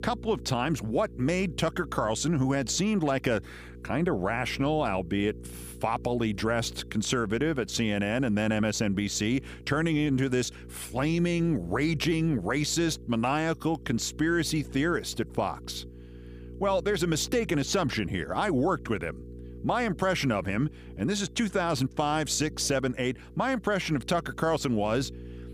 couple of times what made tucker carlson who had seemed like a kind of rational albeit foppily dressed conservative at cnn and then msnbc turning into this flaming raging racist maniacal conspiracy theorist at fox. well there's a mistaken assumption here i worked with him my impression of him and this is 2005, two thousand five six seven eight my impression of tucker carlson was.